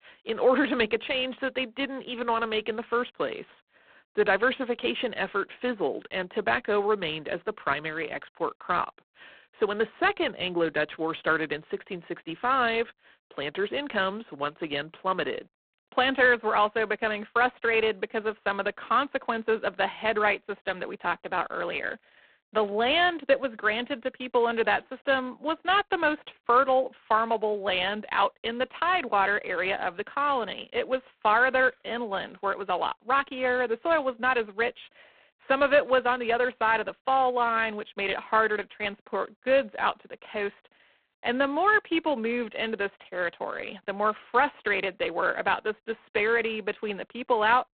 in order to make a change that they didn't even want to make in the first place. The diversification effort fizzled, and tobacco remained as the primary export crop. So, when the Second Anglo Dutch War started in 1665, planters' incomes once again plummeted. Planters were also becoming frustrated because of some of the consequences of the headright system that we talked about earlier. The land that was granted to people under that system was not the most fertile, farmable land out in the tidewater area of the colony. It was farther inland where it was a lot rockier. The soil was not as rich. Some of it was on the other side of the fall line, which made it harder to transport goods out to the coast. And the more people moved into this territory, the more frustrated they were about this disparity between the people out